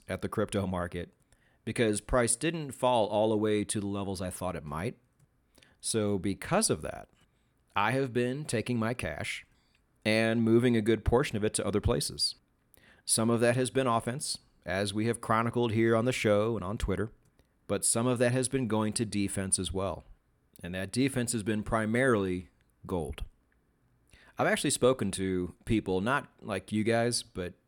at the crypto market because price didn't fall all the way to the levels I thought it might. So, because of that, I have been taking my cash and moving a good portion of it to other places. Some of that has been offense, as we have chronicled here on the show and on Twitter, but some of that has been going to defense as well. And that defense has been primarily gold. I've actually spoken to people, not like you guys, but